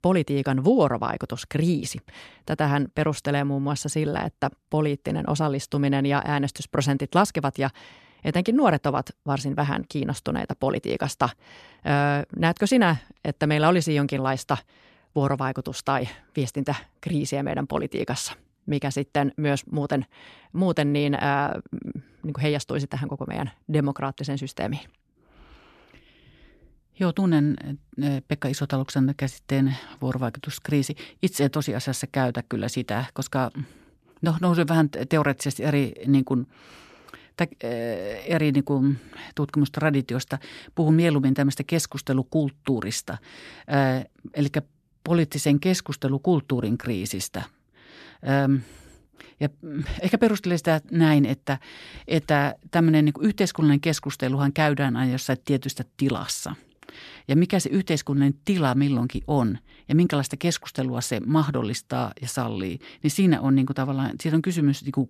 politiikan vuorovaikutuskriisi. Tätä hän perustelee muun muassa sillä, että poliittinen osallistuminen ja äänestysprosentit laskevat ja etenkin nuoret ovat varsin vähän kiinnostuneita politiikasta. Näetkö sinä, että meillä olisi jonkinlaista vuorovaikutus- tai viestintäkriisiä meidän politiikassa, mikä sitten myös muuten, muuten niin, ää, niin heijastuisi tähän koko meidän demokraattiseen systeemiin. Joo, tunnen Pekka Isotaluksen käsitteen vuorovaikutuskriisi. Itse en tosiasiassa käytä kyllä sitä, koska no, nousin vähän teoreettisesti eri, niin kuin, tai, ää, eri niin kuin, tutkimustraditiosta. Puhun mieluummin tämmöistä keskustelukulttuurista. Ää, eli poliittisen keskustelukulttuurin kriisistä. Öm, ja ehkä perustelen sitä näin, että, että tämmöinen niin yhteiskunnallinen keskusteluhan käydään aina jossain tietystä tilassa. Ja mikä se yhteiskunnan tila milloinkin on ja minkälaista keskustelua se mahdollistaa ja sallii, niin siinä on niin kuin tavallaan siitä on kysymys